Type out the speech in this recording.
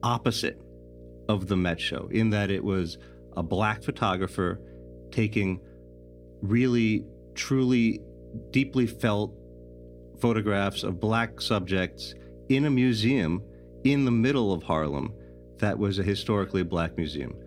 opposite of the Met show in that it was a black photographer taking really truly deeply felt photographs of black subjects in a museum in the middle of harlem that was a historically black museum